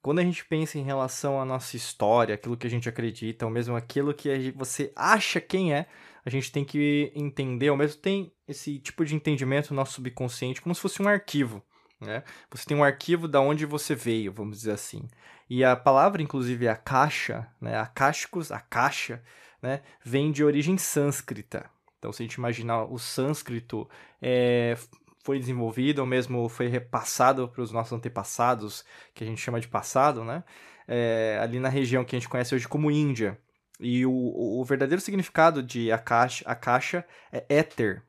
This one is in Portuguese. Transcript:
Quando a gente pensa em relação à nossa história, aquilo que a gente acredita, ou mesmo aquilo que você acha quem é a gente tem que entender o mesmo tem esse tipo de entendimento no nosso subconsciente como se fosse um arquivo né? você tem um arquivo da onde você veio vamos dizer assim e a palavra inclusive é a caixa né a caixa né? vem de origem sânscrita então se a gente imaginar o sânscrito é, foi desenvolvido ou mesmo foi repassado para os nossos antepassados que a gente chama de passado né? é, ali na região que a gente conhece hoje como Índia e o, o, o verdadeiro significado de a caixa, a caixa é éter